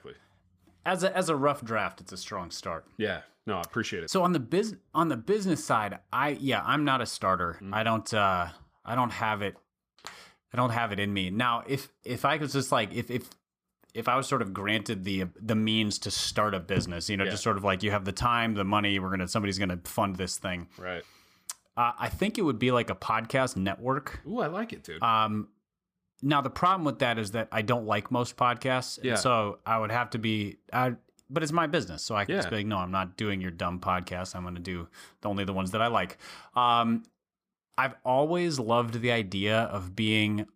as a, as a rough draft it's a strong start yeah no i appreciate it so on the bus biz- on the business side i yeah i'm not a starter mm-hmm. i don't uh i don't have it i don't have it in me now if if i could just like if, if if i was sort of granted the the means to start a business you know yeah. just sort of like you have the time the money we're gonna somebody's gonna fund this thing right uh, i think it would be like a podcast network ooh i like it dude um now the problem with that is that I don't like most podcasts, yeah. and so I would have to be. I, but it's my business, so I can yeah. just be like, "No, I'm not doing your dumb podcast. I'm going to do only the ones that I like." Um, I've always loved the idea of being